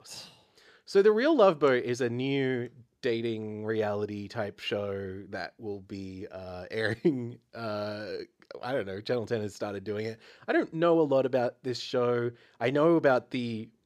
So The Real Love Boat is a new dating reality type show that will be uh, airing uh I don't know channel Ten has started doing it I don't know a lot about this show I know about the